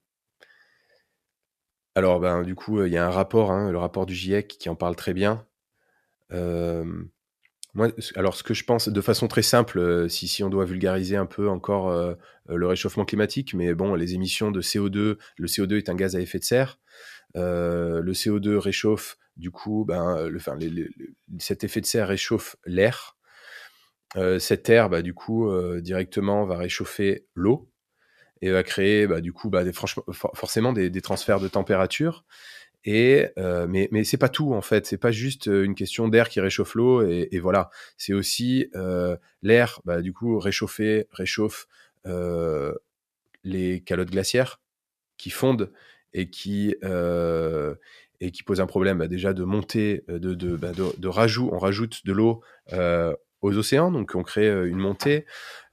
alors ben du coup il euh, y a un rapport hein, le rapport du GIEC qui en parle très bien euh, moi, alors ce que je pense de façon très simple euh, si, si on doit vulgariser un peu encore euh, le réchauffement climatique mais bon les émissions de CO2 le CO2 est un gaz à effet de serre euh, le CO2 réchauffe du coup, ben, le, enfin, le, le, cet effet de serre réchauffe l'air. Euh, cette air, bah, ben, du coup, euh, directement, va réchauffer l'eau et va créer, bah, ben, du coup, bah, ben, franchement, for- forcément, des, des transferts de température. Et, euh, mais, mais c'est pas tout en fait. C'est pas juste une question d'air qui réchauffe l'eau et, et voilà. C'est aussi euh, l'air, bah, ben, du coup, réchauffer, réchauffe euh, les calottes glaciaires qui fondent et qui euh, et qui pose un problème bah déjà de montée, de, de, bah de, de rajout. On rajoute de l'eau euh, aux océans, donc on crée une montée. Euh,